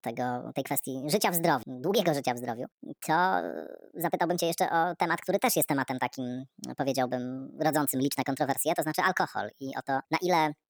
tego tej kwestii życia w zdrowiu, długiego życia w zdrowiu. To zapytałbym cię jeszcze o temat, który też jest tematem takim powiedziałbym rodzącym liczne kontrowersje, to znaczy alkohol i o to na ile